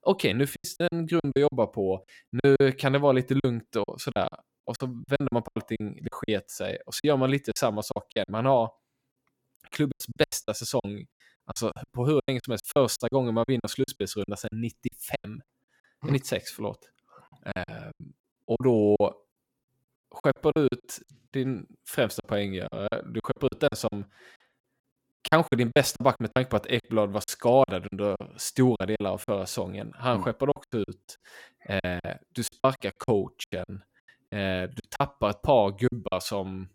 okej, okay, nu finns det en grund att jobba på, nu kan det vara lite lugnt och sådär, och så vände man på allting, det sket sig, och så gör man lite samma sak igen, man har klubbens bästa säsong, Alltså på hur länge som helst, första gången man vinner slutspelsrunda sen 95. 96, förlåt. Eh, och då skeppar du ut din främsta poänggörare, du skeppar ut den som kanske din bästa back med tanke på att Ekblad var skadad under stora delar av förra sången. Han skeppade också ut, eh, du sparkar coachen, eh, du tappar ett par gubbar som,